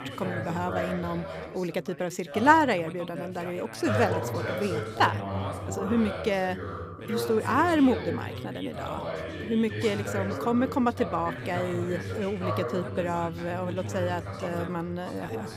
kommer vi behöva inom olika typer av cirkulära erbjudanden där det är också väldigt svårt att veta. Alltså, hur, mycket, hur stor är modemarknaden idag? Hur mycket liksom kommer komma tillbaka i olika typer av... Låt säga att man... Ja,